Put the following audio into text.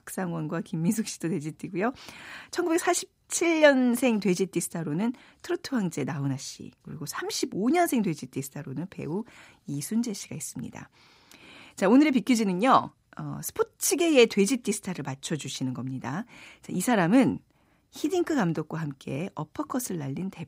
김민숙 씨도 돼지띠고요. 1940 7년생 돼지띠 스타로는 트로트 황제 나훈아 씨. 그리고 35년생 돼지띠 스타로는 배우 이순재 씨가 있습니다. 자, 오늘의 빅키즈는요 어, 스포츠계의 돼지띠 스타를 맞춰 주시는 겁니다. 자, 이 사람은 히딩크 감독과 함께 어퍼컷을 날린